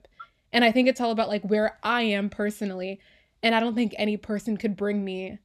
And I think it's all about like where I am personally. And I don't think any person could bring me